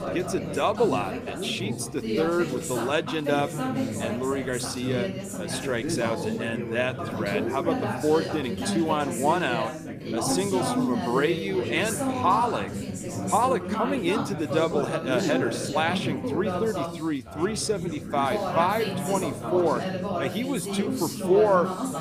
gets a double out of it, sheets the third with the legend up. And Lori Garcia uh, strikes out to end that threat. How about the fourth inning? Two on one out, uh, singles from Abreu and Pollock. Pollock coming into the double uh, header, slashing 333, 375, 524. Uh, he was two for four